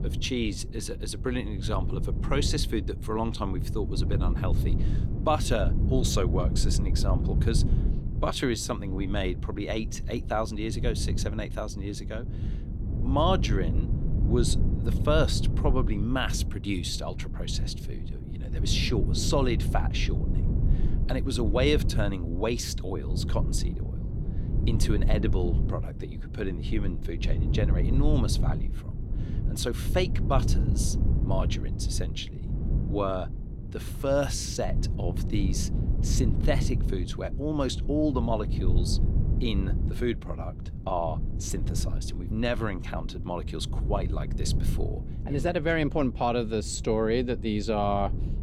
of cheese as a, as a brilliant example of a processed food that for a long time we've thought was a bit unhealthy. butter also works as an example because butter is something we made probably eight 8,000 years ago, six seven eight thousand 8,000 years ago. margarine was the first probably mass-produced ultra-processed food. you know, there was short, solid fat shortening. and it was a way of turning waste oils, cottonseed oil, Into an edible product that you could put in the human food chain and generate enormous value from. And so fake butters, margarines essentially, were the first set of these synthetic foods where almost all the molecules in the food product are synthesized. And we've never encountered molecules quite like this before. And is that a very important part of the story that these are,